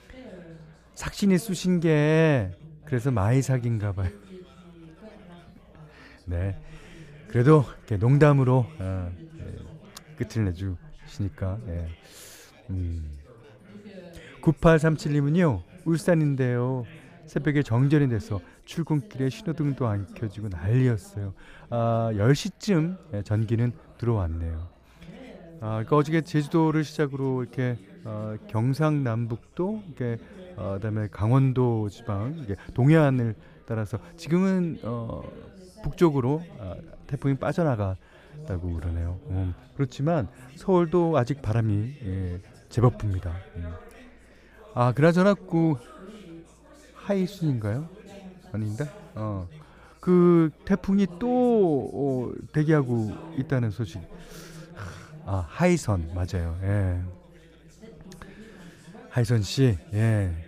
삭신이 쑤신 게, 그래서 마이삭인가봐요. 네. 그래도, 이렇게 농담으로, 어, 예, 끝을 내주시니까, 예. 음, 8 3삼님은요 울산인데요 새벽에 정전이 돼서 출근길에 신호등도 안 켜지고 난리였어요. 아0 시쯤 전기는 들어왔네요. 아 그러니까 어제 제주도를 시작으로 어, 경상남북도, 어, 그다음에 강원도 지방, 이렇게 동해안을 따라서 지금은 어, 북쪽으로 어, 태풍이 빠져나갔다고 그러네요. 음, 그렇지만 서울도 아직 바람이 예, 제법 읍니다. 음. 아, 그라져나고 하이순인가요? 아닌데. 어. 그 태풍이 또어 대기하고 있다는 소식. 아, 하이선 맞아요. 예. 하이선 씨. 예.